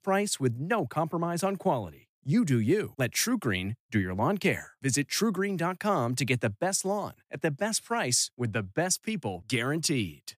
price with no compromise on quality. You do you. Let True Green do your lawn care. Visit truegreen.com to get the best lawn at the best price with the best people guaranteed.